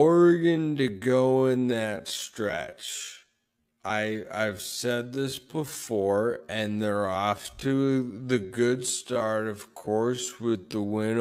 to go in that stretch, I, I've said this before, and they're off to the good start, of course, with the win